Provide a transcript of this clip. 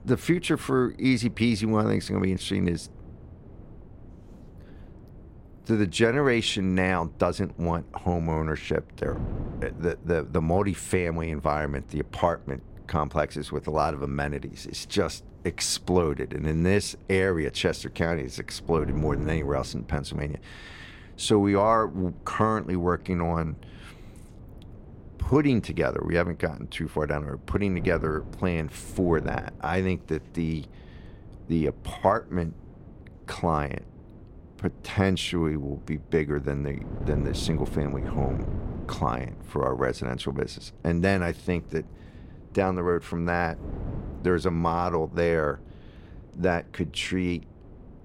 the future for easy peasy one of the thing's that's going to be interesting is the generation now doesn't want home ownership They're, the the the family environment the apartment complexes with a lot of amenities it's just exploded and in this area Chester County has exploded more than anywhere else in Pennsylvania so we are currently working on Putting together, we haven't gotten too far down the putting together a plan for that. I think that the the apartment client potentially will be bigger than the than the single family home client for our residential business. And then I think that down the road from that, there's a model there that could treat